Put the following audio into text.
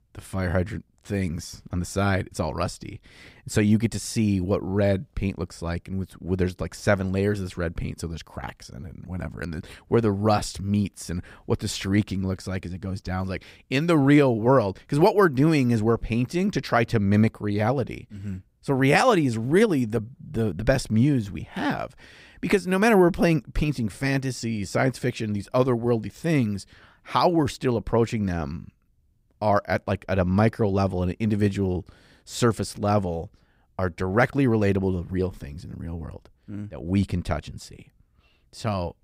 the fire hydrant. Things on the side—it's all rusty. So you get to see what red paint looks like, and which, where there's like seven layers of this red paint. So there's cracks in it and whatever, and then where the rust meets, and what the streaking looks like as it goes down. Like in the real world, because what we're doing is we're painting to try to mimic reality. Mm-hmm. So reality is really the, the the best muse we have, because no matter we're playing painting fantasy, science fiction, these otherworldly things, how we're still approaching them are at like at a micro level and an individual surface level are directly relatable to real things in the real world mm. that we can touch and see. So